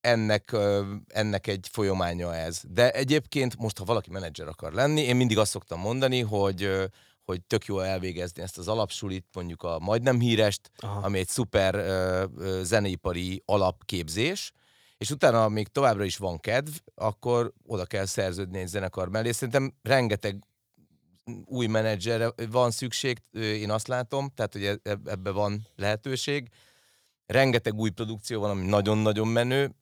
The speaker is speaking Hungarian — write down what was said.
ennek, ennek egy folyománya ez. De egyébként most, ha valaki menedzser akar lenni, én mindig azt szoktam mondani, hogy, hogy tök jó elvégezni ezt az alapsulit, mondjuk a majdnem hírest, Aha. ami egy szuper zeneipari alapképzés, és utána, még továbbra is van kedv, akkor oda kell szerződni egy zenekar mellé. Szerintem rengeteg új menedzserre van szükség, én azt látom, tehát, hogy ebbe van lehetőség, Rengeteg új produkció van, ami nagyon-nagyon menő,